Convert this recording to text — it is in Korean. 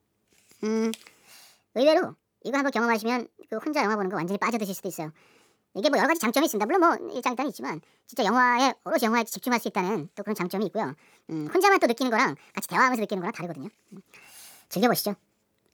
음 의외로 이거 한번 경험하시면 그 혼자 영화 보는 거 완전히 빠져드실 수도 있어요. 이게 뭐 여러 가지 장점이 있습니다. 물론 뭐 일장일단이 있지만 진짜 영화에 오롯이 영화에 집중할 수 있다는 또 그런 장점이 있고요. 음, 혼자만 또 느끼는 거랑 같이 대화하면서 느끼는 거랑 다르거든요. 즐겨보시죠.